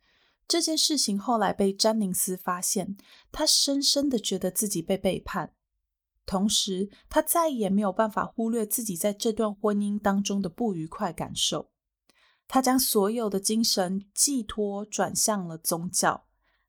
。这件事情后来被詹宁斯发现，他深深的觉得自己被背叛，同时他再也没有办法忽略自己在这段婚姻当中的不愉快感受。他将所有的精神寄托转向了宗教